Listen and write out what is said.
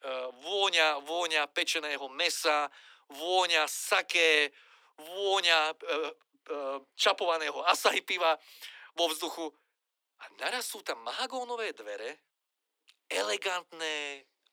vôňa, vôňa pečeného mesa, vôňa sake, vôňa čapovaného asahy piva vo vzduchu. A naraz sú tam mahagónové dvere, elegantné,